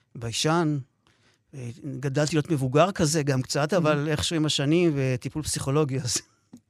גדלתי להיות מבוגר כזה גם קצת, mm-hmm. אבל איכשהו עם השנים וטיפול פסיכולוגי, אז,